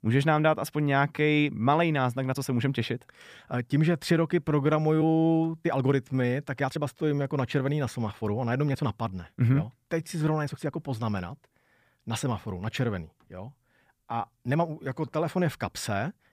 Můžeš nám dát aspoň nějaký malý náznak, na co se můžeme těšit? Tím, že tři roky programuju ty algoritmy, tak já třeba stojím jako na červený na semaforu a najednou mě něco napadne. Mm-hmm. Jo? Teď si zrovna něco chci jako poznamenat na semaforu, na červený. Jo? a nemám, jako telefon je v kapse,